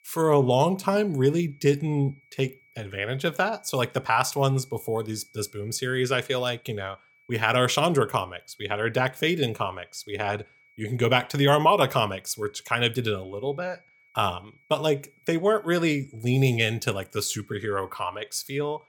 for a long time really didn't take advantage of that. So like the past ones before these this boom series, I feel like you know we had our Chandra comics, we had our Fade Faden comics. we had you can go back to the Armada comics, which kind of did it a little bit. Um, but like they weren't really leaning into like the superhero comics feel.